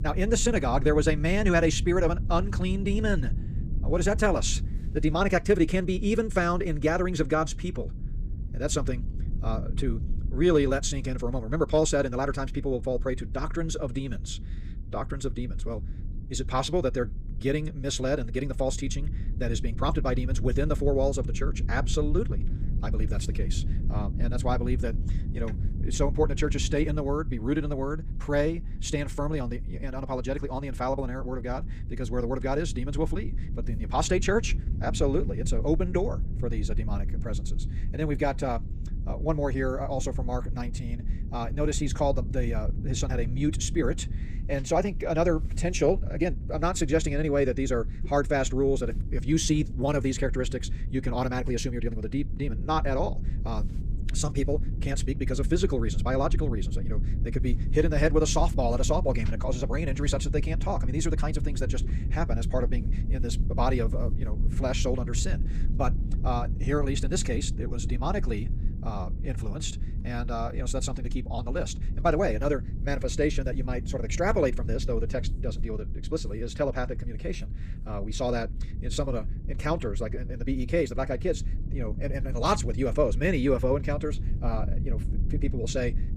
Now, in the synagogue, there was a man who had a spirit of an unclean demon. Uh, what does that tell us? The demonic activity can be even found in gatherings of God's people. And that's something uh, to really let sink in for a moment. Remember, Paul said in the latter times people will fall prey to doctrines of demons. Doctrines of demons. Well, is it possible that they're getting misled and getting the false teaching that is being prompted by demons within the four walls of the church? Absolutely. I believe that's the case. Um, and that's why i believe that you know it's so important that churches stay in the word be rooted in the word pray stand firmly on the and unapologetically on the infallible and errant word of god because where the word of god is demons will flee but in the apostate church absolutely it's an open door for these uh, demonic presences and then we've got uh, uh, one more here uh, also from mark 19 uh, notice he's called the, the uh, his son had a mute spirit, and so I think another potential. Again, I'm not suggesting in any way that these are hard fast rules that if if you see one of these characteristics, you can automatically assume you're dealing with a deep demon. Not at all. Uh, some people can't speak because of physical reasons, biological reasons. You know, they could be hit in the head with a softball at a softball game, and it causes a brain injury such that they can't talk. I mean, these are the kinds of things that just happen as part of being in this body of uh, you know flesh sold under sin. But uh, here, at least in this case, it was demonically uh, influenced, and uh, you know, so that's something to keep on the list. And by the way, another. Manifestation that you might sort of extrapolate from this, though the text doesn't deal with it explicitly, is telepathic communication. Uh, we saw that in some of the encounters, like in, in the BEKs, the Black Eyed Kids, you know, and, and, and lots with UFOs, many UFO encounters. Uh, you know, p- people will say